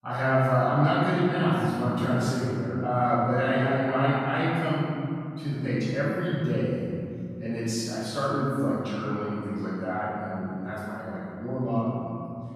I have uh, i'm not good at math is what i'm trying to say here uh but i i you know i i come to the page every day and it's i start with like journaling and things like that you know and that's my like warm up and